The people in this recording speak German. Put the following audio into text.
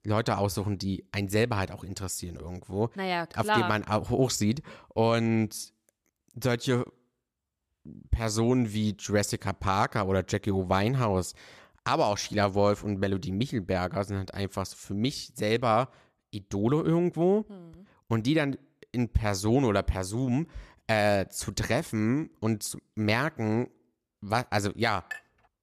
Leute aussuchen, die einen selber halt auch interessieren irgendwo. Naja, klar. Auf die man auch hoch sieht. Und solche. Personen wie Jessica Parker oder Jackie Weinhaus, aber auch Sheila Wolf und Melody Michelberger sind halt einfach so für mich selber Idole irgendwo. Hm. Und die dann in Person oder per Zoom äh, zu treffen und zu merken, was, also ja,